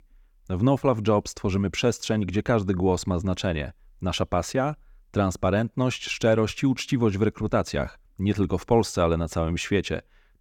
W NoFlaw Jobs tworzymy przestrzeń, gdzie każdy głos ma znaczenie. Nasza pasja? Transparentność, szczerość i uczciwość w rekrutacjach. Nie tylko w Polsce, ale na całym świecie.